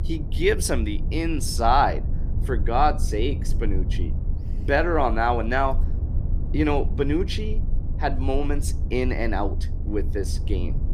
He gives him the inside. For God's sake, Benucci, better on that one now you know banucci had moments in and out with this game